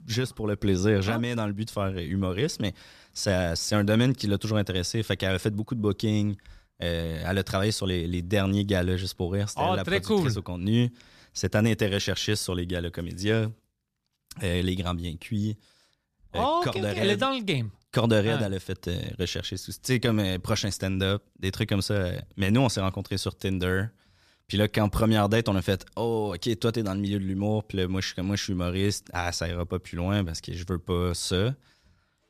juste pour le plaisir, mm-hmm. jamais dans le but de faire humoriste, mais ça, c'est un domaine qui l'a toujours intéressé. fait qu'elle a fait beaucoup de booking. Euh, elle a travaillé sur les, les derniers galas, juste pour rire. C'était oh, la production cool. contenu. Cette année, elle était recherchée sur les galas comédia, euh, les grands bien cuits. Oh, okay, okay. Raide, elle est dans le game! Corderay, ah. elle a fait euh, rechercher, tu sais comme euh, prochain stand-up, des trucs comme ça. Euh. Mais nous, on s'est rencontrés sur Tinder. Puis là, quand première date, on a fait Oh, ok, toi, t'es dans le milieu de l'humour, puis moi, je suis moi, je suis humoriste. Ah, ça ira pas plus loin parce que je veux pas ça.